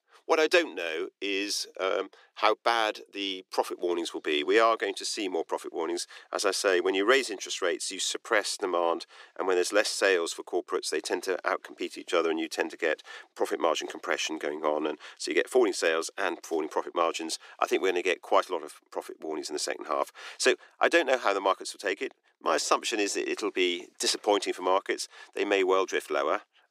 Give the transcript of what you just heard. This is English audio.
what I don't know is um, how bad the profit warnings will be. We are going to see more profit warnings. As I say, when you raise interest rates, you suppress demand. And when there's less sales for corporates, they tend to outcompete each other and you tend to get profit margin compression going on. And so you get falling sales and falling profit margins. I think we're going to get quite a lot of profit warnings in the second half. So I don't know how the markets will take it. My assumption is that it'll be disappointing for markets. They may well drift lower.